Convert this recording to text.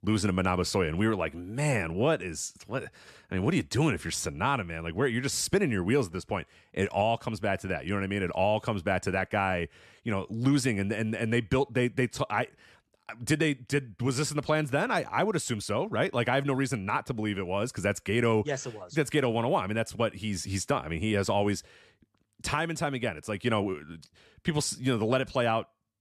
losing to Manabu Soya. And we were like, man, what is, what? I mean, what are you doing if you're Sonata, man? Like, where you're just spinning your wheels at this point. It all comes back to that. You know what I mean? It all comes back to that guy, you know, losing. And, and, and they built, they, they, t- I, did they did was this in the plans then? I, I would assume so, right? Like I have no reason not to believe it was because that's Gato Yes it was. That's Gato 101. I mean that's what he's he's done. I mean, he has always time and time again, it's like, you know, people you know, the let it play out